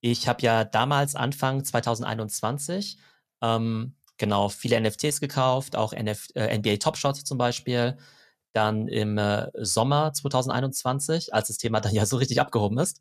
Ich habe ja damals Anfang 2021 ähm, genau viele NFTs gekauft, auch NF- NBA Top Shots zum Beispiel. Dann im äh, Sommer 2021, als das Thema dann ja so richtig abgehoben ist,